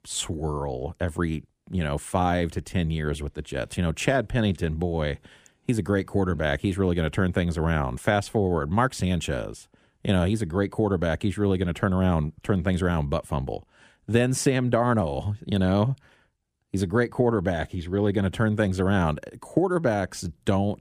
swirl every you know five to ten years with the jets you know chad pennington boy he's a great quarterback he's really going to turn things around fast forward mark sanchez you know he's a great quarterback he's really going to turn around turn things around butt fumble then sam darnell you know he's a great quarterback he's really going to turn things around quarterbacks